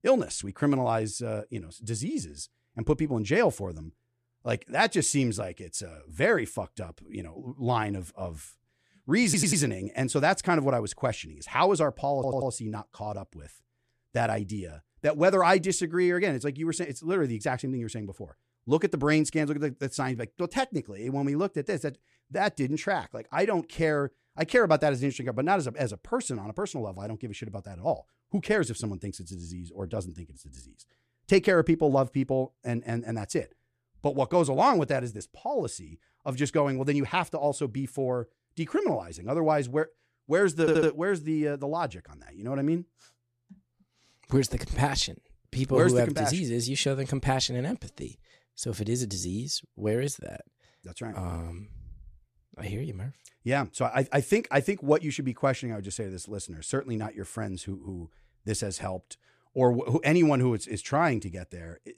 illness, we criminalize uh, you know diseases, and put people in jail for them," like that just seems like it's a very fucked up you know line of of reasoning. And so that's kind of what I was questioning: is how is our policy not caught up with that idea that whether I disagree or again, it's like you were saying, it's literally the exact same thing you were saying before. Look at the brain scans. Look at the, the signs. Like, well, technically, when we looked at this, that that didn't track. Like, I don't care. I care about that as an interesting guy, but not as a as a person on a personal level. I don't give a shit about that at all. Who cares if someone thinks it's a disease or doesn't think it's a disease? Take care of people, love people, and and and that's it. But what goes along with that is this policy of just going. Well, then you have to also be for decriminalizing. Otherwise, where where's the where's the uh, the logic on that? You know what I mean? Where's the compassion? People where's who have compassion? diseases, you show them compassion and empathy. So if it is a disease, where is that? That's right. Um, I hear you, Murph. Yeah, so I, I, think, I think what you should be questioning, I would just say to this listener, certainly not your friends who, who this has helped or wh- anyone who is, is trying to get there.